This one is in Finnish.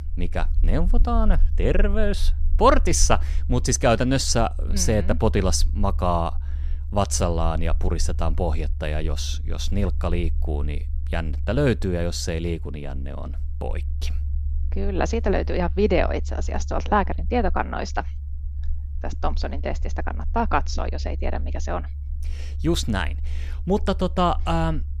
mikä neuvotaan, terveysportissa, Mutta siis käytännössä mm-hmm. se, että potilas makaa vatsallaan ja puristetaan pohjatta ja jos, jos nilkka liikkuu, niin jännettä löytyy ja jos se ei liiku, niin jänne on poikki. Kyllä, siitä löytyy ihan video itse asiassa tuolta lääkärin tietokannoista. Tästä Thompsonin testistä kannattaa katsoa, jos ei tiedä mikä se on. Just näin. Mutta tota,